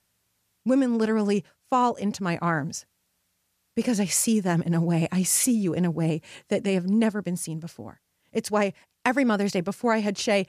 Women literally fall into my arms because I see them in a way. I see you in a way that they have never been seen before. It's why every Mother's Day, before I had Shay,